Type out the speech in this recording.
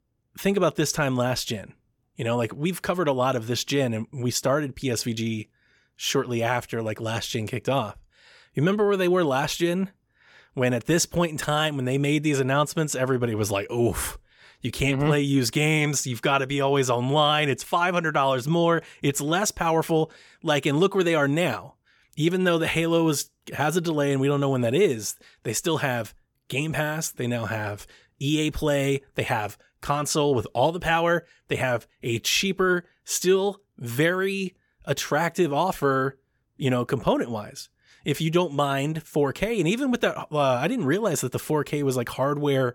think about this time last gen. You know, like we've covered a lot of this gen, and we started PSVG shortly after like last gen kicked off you remember where they were last gen when at this point in time when they made these announcements everybody was like oof you can't mm-hmm. play use games you've got to be always online it's $500 more it's less powerful like and look where they are now even though the halo is, has a delay and we don't know when that is they still have game pass they now have ea play they have console with all the power they have a cheaper still very attractive offer you know component wise if you don't mind 4k and even with that uh, i didn't realize that the 4k was like hardware